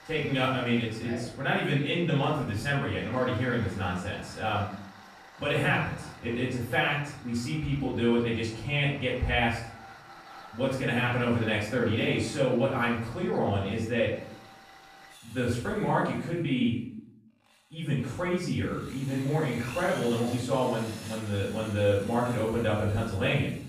taking up. I mean, it's it's right. we're not even in the month of December yet and I'm already hearing this nonsense. Um, but it happens. It, it's a fact. We see people do it. They just can't get past what's going to happen over the next thirty days. So what I'm clear on is that the spring market could be. Even crazier, even more incredible than what we saw when when the when the market opened up in Pennsylvania,